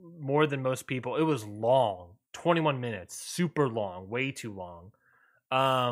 more than most people it was long 21 minutes super long way too long